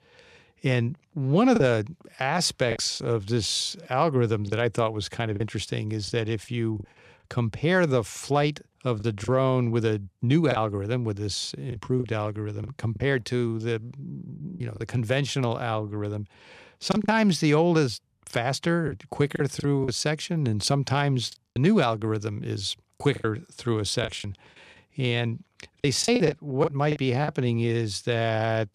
and one of the aspects of this algorithm that i thought was kind of interesting is that if you compare the flight of the drone with a new algorithm with this improved algorithm compared to the you know the conventional algorithm sometimes the old is faster quicker through a section and sometimes the new algorithm is quicker through a section and they say that what might be happening is that